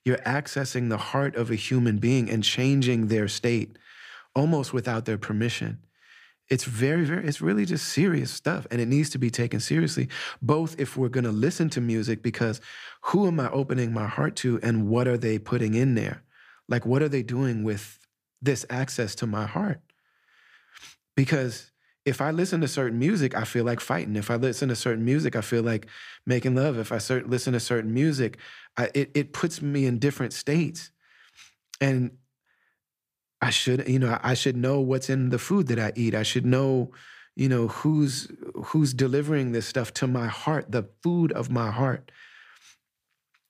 you're accessing the heart of a human being and changing their state almost without their permission. It's very, very, it's really just serious stuff and it needs to be taken seriously, both if we're going to listen to music, because who am I opening my heart to and what are they putting in there? Like, what are they doing with this access to my heart? Because if I listen to certain music, I feel like fighting. If I listen to certain music, I feel like making love. If I listen to certain music, I, it it puts me in different states. And I should, you know, I should know what's in the food that I eat. I should know, you know, who's who's delivering this stuff to my heart, the food of my heart.